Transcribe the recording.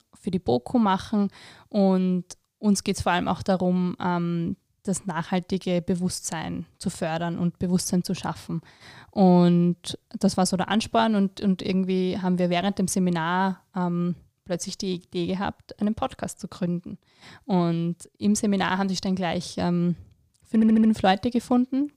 für die BOKU machen und uns geht es vor allem auch darum, ähm, das nachhaltige Bewusstsein zu fördern und Bewusstsein zu schaffen. Und das war so der Ansporn. Und, und irgendwie haben wir während dem Seminar ähm, plötzlich die Idee gehabt, einen Podcast zu gründen. Und im Seminar haben sich dann gleich ähm, fünf Leute gefunden,